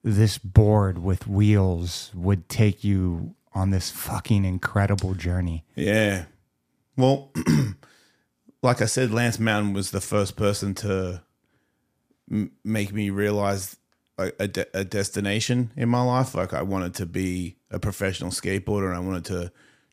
this board with wheels would take you on this fucking incredible journey? Yeah. Well, Like I said, Lance Mountain was the first person to m- make me realize a, de- a destination in my life. Like I wanted to be a professional skateboarder and I wanted to